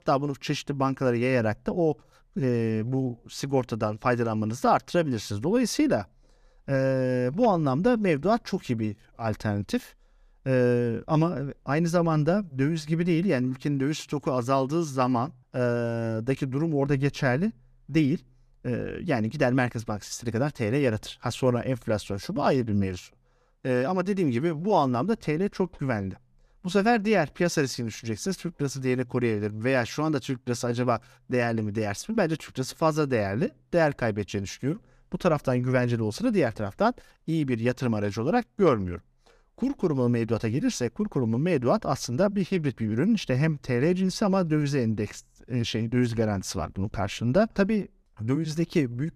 bunu çeşitli bankalara yayarak da o e, bu sigortadan faydalanmanızı artırabilirsiniz. Dolayısıyla ee, bu anlamda mevduat çok iyi bir alternatif ee, ama aynı zamanda döviz gibi değil yani ülkenin döviz stoku azaldığı zamandaki durum orada geçerli değil. Ee, yani gider Merkez Bankası kadar TL yaratır. Ha sonra enflasyon şu bu ayrı bir mevzu. Ee, ama dediğim gibi bu anlamda TL çok güvenli. Bu sefer diğer piyasa riskini düşüneceksiniz. Türk lirası değerini koruyabilir veya şu anda Türk lirası acaba değerli mi değersiz mi? Bence Türk lirası fazla değerli değer kaybedeceğini düşünüyorum bu taraftan güvenceli olsa da diğer taraftan iyi bir yatırım aracı olarak görmüyorum. Kur kurumu mevduata gelirse kur kurumu mevduat aslında bir hibrit bir ürün. İşte hem TL cinsi ama dövize endeks şey döviz garantisi var bunun karşılığında. Tabi dövizdeki